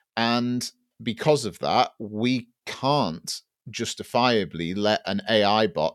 and because of that, we can't justifiably let an AI